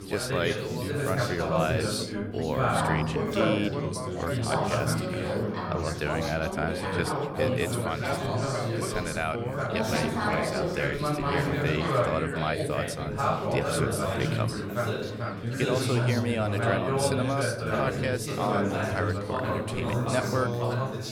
just like run for your lives or strange indeed or Podcastica. I love doing that at times. It just, it, it's fun. Just. To send it out and get my voice out there just to hear what they thought of my thoughts on the episodes that they cover. You could also hear me on Adrenaline Cinema podcast on the Pirate Core Entertainment Network.